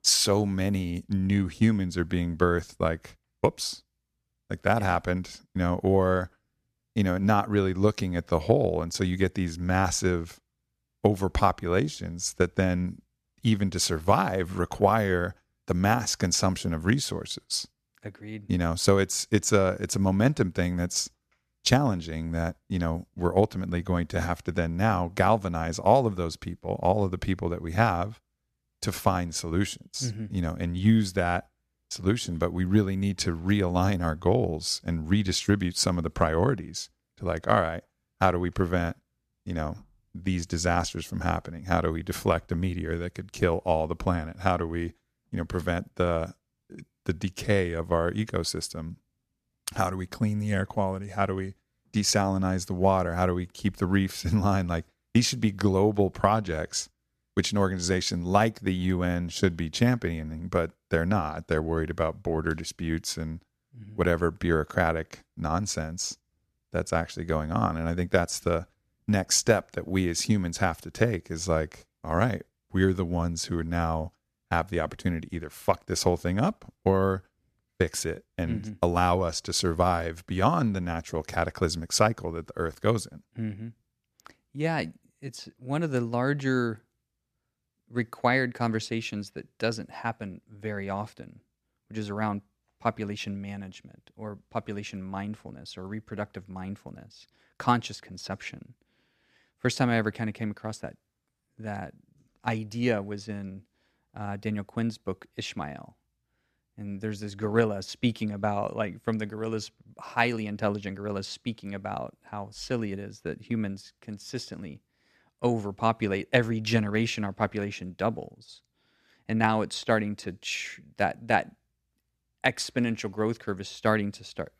so many new humans are being birthed like whoops like that yeah. happened you know or you know not really looking at the whole and so you get these massive overpopulations that then even to survive require the mass consumption of resources agreed you know so it's it's a it's a momentum thing that's challenging that you know we're ultimately going to have to then now galvanize all of those people all of the people that we have to find solutions, mm-hmm. you know, and use that solution, but we really need to realign our goals and redistribute some of the priorities to like, all right, how do we prevent, you know, these disasters from happening? How do we deflect a meteor that could kill all the planet? How do we, you know, prevent the the decay of our ecosystem? How do we clean the air quality? How do we desalinize the water? How do we keep the reefs in line? Like these should be global projects. Which an organization like the UN should be championing, but they're not. They're worried about border disputes and mm-hmm. whatever bureaucratic nonsense that's actually going on. And I think that's the next step that we as humans have to take is like, all right, we're the ones who are now have the opportunity to either fuck this whole thing up or fix it and mm-hmm. allow us to survive beyond the natural cataclysmic cycle that the earth goes in. Mm-hmm. Yeah. It's one of the larger. Required conversations that doesn't happen very often, which is around population management or population mindfulness or reproductive mindfulness, conscious conception. First time I ever kind of came across that that idea was in uh, Daniel Quinn's book Ishmael, and there's this gorilla speaking about like from the gorillas, highly intelligent gorillas speaking about how silly it is that humans consistently. Overpopulate every generation, our population doubles, and now it's starting to that that exponential growth curve is starting to start